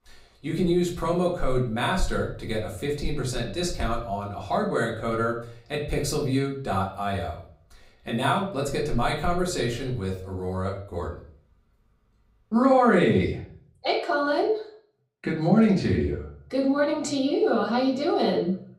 You can use promo code master to get a 15% discount on a hardware encoder at pixelview.io. And now, let's get to my conversation with Aurora Gordon. Rory. Hey, Colin. Good morning to you. Good morning to you. How you doing?